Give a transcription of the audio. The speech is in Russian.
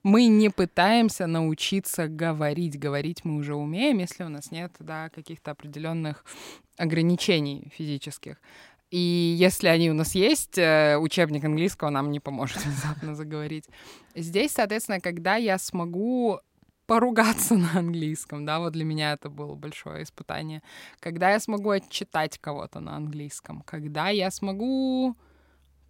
мы не пытаемся научиться говорить. Говорить мы уже умеем, если у нас нет да, каких-то определенных ограничений физических. И если они у нас есть, учебник английского нам не поможет внезапно заговорить. Здесь, соответственно, когда я смогу. Поругаться на английском. Да, вот для меня это было большое испытание. Когда я смогу отчитать кого-то на английском? Когда я смогу...